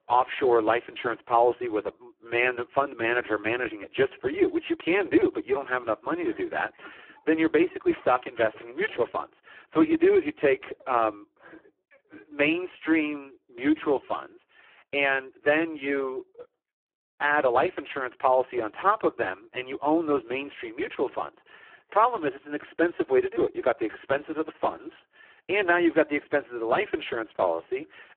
offshore life insurance policy with a man, fund manager managing it just for you, which you can do, but you don't have enough money to do that. Then you're basically stuck investing in mutual funds. So what you do is you take um, mainstream mutual funds, and then you. Add a life insurance policy on top of them and you own those mainstream mutual funds. Problem is, it's an expensive way to do it. You've got the expenses of the funds and now you've got the expenses of the life insurance policy